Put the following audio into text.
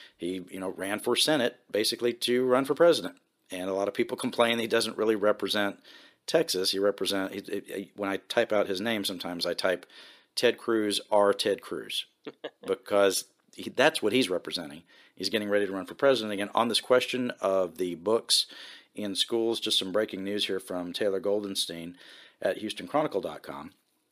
he you know ran for senate basically to run for president and a lot of people complain he doesn't really represent texas he represent he, he, when i type out his name sometimes i type ted cruz or ted cruz because he, that's what he's representing he's getting ready to run for president again on this question of the books in schools just some breaking news here from taylor goldenstein at houstonchronicle.com